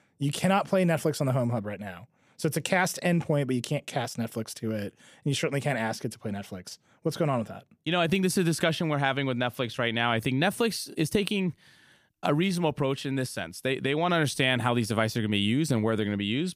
you cannot play netflix on the home hub right now so it's a cast endpoint but you can't cast netflix to it and you certainly can't ask it to play netflix What's going on with that? You know, I think this is a discussion we're having with Netflix right now. I think Netflix is taking a reasonable approach in this sense. They, they want to understand how these devices are going to be used and where they're going to be